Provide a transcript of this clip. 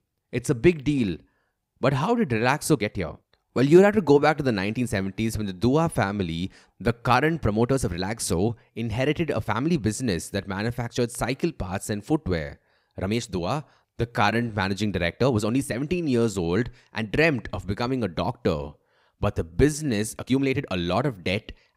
It's a big deal. But how did Relaxo get here? Well, you have to go back to the 1970s when the Dua family, the current promoters of Relaxo, inherited a family business that manufactured cycle parts and footwear. Ramesh Dua, the current managing director, was only 17 years old and dreamt of becoming a doctor. But the business accumulated a lot of debt